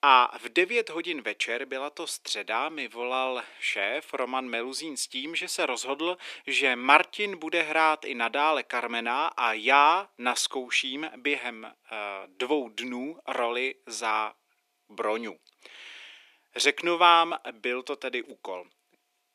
a v 9 hodin večer byla to středa. Mi volal šéf Roman Meluzín s tím, že se rozhodl, že Martin bude hrát i nadále Karmena a já naskouším během e, dvou dnů roli za Broňu. Řeknu vám, byl to tedy úkol.